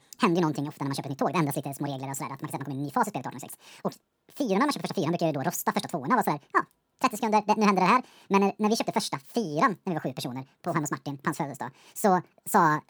händer ju någonting ofta när man köper ett nytt tåg. Det ändras lite små regler och sådär att Man kan säga att man kommer in i en ny fas i spelet 1846. Och fyrorna, när man köper första fyran, brukar ju då rosta första tvåorna. Och 30 sekunder, det, nu händer det här. Men när, när vi köpte första fyran, när vi var sju personer, på Hem hos Martin, på hans födelsedag, så, sa,